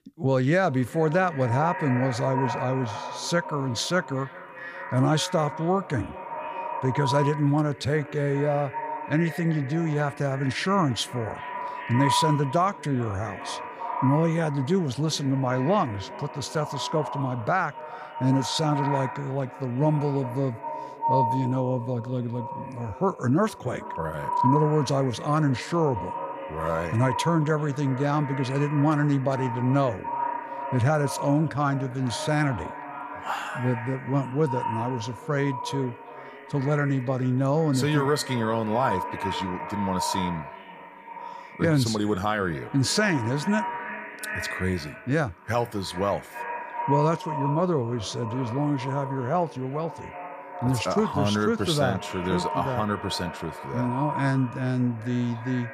Well, yeah. Before that, what happened was I was I was sicker and sicker, and I stopped working because I didn't want to take a uh, anything you do. You have to have insurance for, and they send the doctor your house, and all he had to do was listen to my lungs, put the stethoscope to my back, and it sounded like like the rumble of the. Of, you know, of like, like, like a hurt an earthquake. Right. In other words, I was uninsurable. Right. And I turned everything down because I didn't want anybody to know. It had its own kind of insanity wow. that, that went with it. And I was afraid to to let anybody know. And so you're it, risking your own life because you didn't want to seem like yeah, somebody ins- would hire you. Insane, isn't it? It's crazy. Yeah. Health is wealth. Well, that's what your mother always said as long as you have your health, you're wealthy. And That's there's hundred percent truth. There's hundred percent truth, truth to that. You know, and and the the,